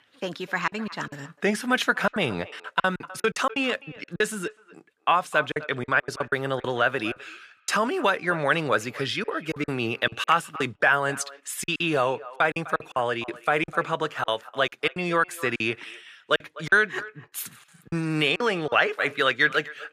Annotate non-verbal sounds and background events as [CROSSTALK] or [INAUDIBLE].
Thank you for having me, Jonathan. Thanks so much for coming. Um, so tell me, this is. Off subject, and we might as well bring in a little levity. Tell me what your morning was because you are giving me impossibly balanced CEO fighting for equality, fighting for public health, like in New York City. Like, you're [LAUGHS] t- nailing life. I feel like you're like,